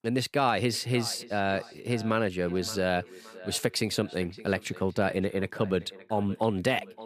and this guy his his uh, his manager was uh, was fixing something electrical in a, in a cupboard on, on deck